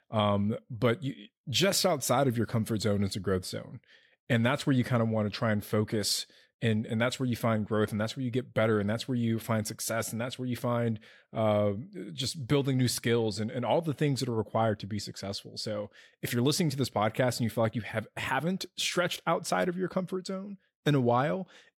Um, but you just outside of your comfort zone is a growth zone. And that's where you kind of want to try and focus. And, and that's where you find growth and that's where you get better and that's where you find success and that's where you find uh, just building new skills and, and all the things that are required to be successful so if you're listening to this podcast and you feel like you have haven't stretched outside of your comfort zone in a while,